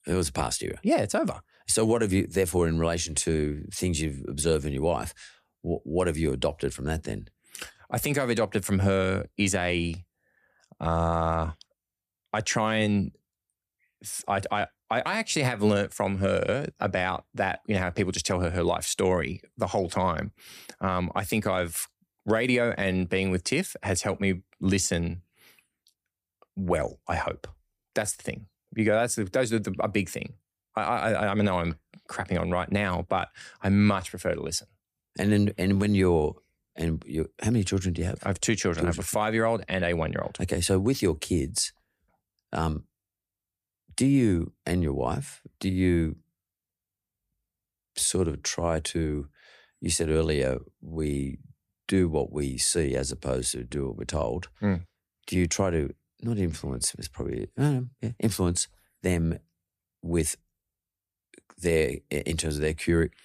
It was a past year. Yeah, it's over. So what have you, therefore, in relation to things you've observed in your wife, what have you adopted from that then? I think I've adopted from her is a, uh, I try and th- I, I, I actually have learned from her about that. You know, how people just tell her her life story the whole time. Um, I think I've radio and being with TIFF has helped me listen well. I hope that's the thing you go. That's the, those are the, the, a big thing. I, I, I, I know I'm crapping on right now, but I much prefer to listen. And then, and when you're, and you, how many children do you have? I have two children. children. I have a five-year-old and a one-year-old. Okay, so with your kids, um, do you and your wife do you sort of try to? You said earlier we do what we see as opposed to do what we're told. Mm. Do you try to not influence? It's probably I don't know, yeah, influence them with. Their in terms of their